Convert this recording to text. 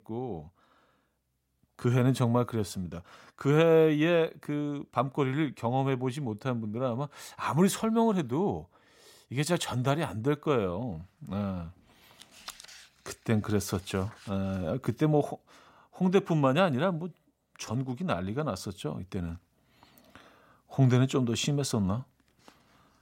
그 해는 정말 그랬습니다. 그해에그 밤거리를 경험해 보지 못한 분들은 아마 아무리 설명을 해도 이게 잘 전달이 안될 거예요. 예, 그땐 그랬었죠. 예, 그때 뭐 홍, 홍대뿐만이 아니라 뭐 전국이 난리가 났었죠 이때는 홍대는 좀더 심했었나?